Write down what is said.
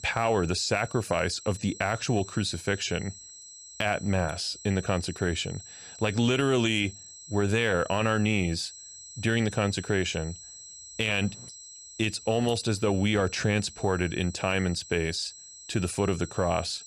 power, the sacrifice of the actual crucifixion at Mass in the consecration. Like, literally, we're there on our knees during the consecration, and it's almost as though we are transported in time and space. To the foot of the cross,